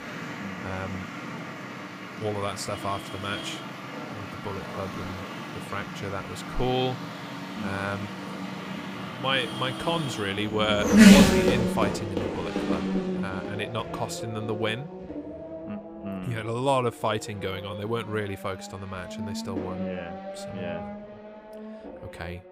mm. um, all of that stuff after the match with the bullet club and the fracture that was cool mm. um my my cons really were was the infighting in the Bullet Club, uh, and it not costing them the win. Mm-hmm. You had a lot of fighting going on; they weren't really focused on the match, and they still won. Yeah, so yeah, okay,